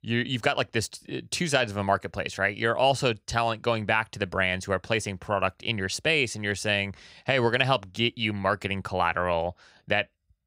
You've got like this two sides of a marketplace, right? You're also talent going back to the brands who are placing product in your space, and you're saying, "Hey, we're going to help get you marketing collateral that